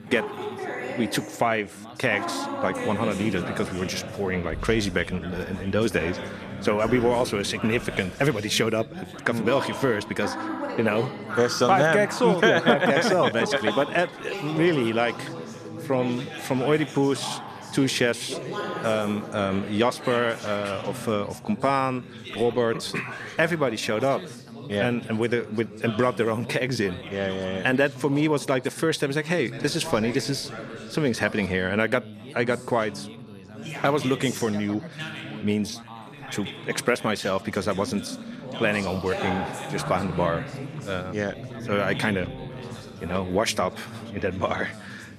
get we took five kegs, like 100 liters, because we were just pouring like crazy back in the, in, in those days. So, uh, we were also a significant everybody showed up at Café België first because you know, best sold <yeah, five laughs> basically, but uh, really, like from from two chefs um, um, Jasper uh, of uh, of Compan Robert everybody showed up yeah. and and with a, with and brought their own kegs in yeah, yeah yeah and that for me was like the first time I was like hey this is funny this is something's happening here and I got I got quite I was looking for new means to express myself because I wasn't planning on working just behind the bar uh, yeah so I kind of you know washed up in that bar